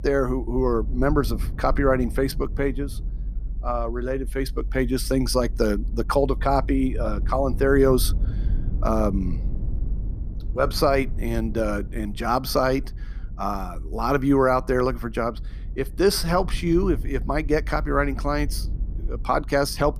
there who, who are members of copywriting Facebook pages, uh, related Facebook pages, things like the the Cult of Copy, uh, Colin Therios. Um, Website and uh, and job site. Uh, a lot of you are out there looking for jobs. If this helps you, if, if my get copywriting clients podcast